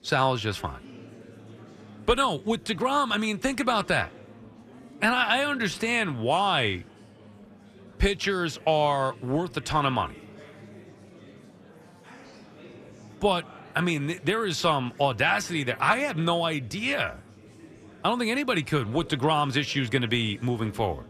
Sal is just fine. But no, with deGrom, I mean, think about that. And I, I understand why pitchers are worth a ton of money. But I mean, th- there is some audacity there. I have no idea. I don't think anybody could what DeGrom's issue is going to be moving